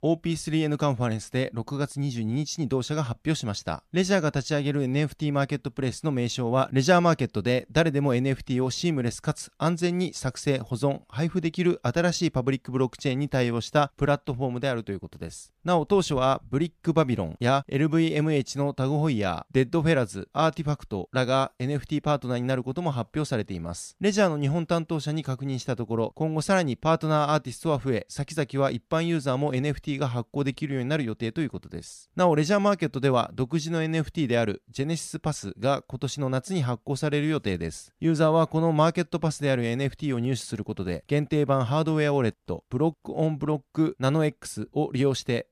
ャー OP3N カンファレンスで6月22日に同社が発表しました。レジャーが立ち上げる NFT マーケットプレイスの名称は、レジャーマーケットで誰でも NFT をシームレスかつ安全に作成、保存、配布できる新しいパブリックブロックチェーンに対応したプラットフォームであるということです。なお、当初はブリックバビロンや LVMH のタグホイヤー、デッドフェラーズ、アーティファクトらが NFT パートナーになることも発表されています。レジャーの日本担当者に確認したところ、今後さらにパートナーアーティストは増え、先々は一般ユーザーも NFT が発行できるようになる予定ということです。なお、レジャーマーケットでは独自の NFT であるジェネシスパスが今年の夏に発行される予定です。ユーザーはこのマーケットパスである NFT を入手することで、限定版ハードウェアブロックオンブロックナノ X を利用して